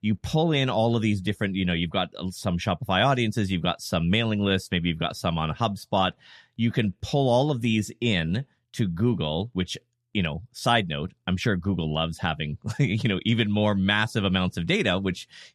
you pull in all of these different you know you've got some shopify audiences you've got some mailing lists maybe you've got some on hubspot you can pull all of these in to google which you know, side note. I'm sure Google loves having you know even more massive amounts of data, which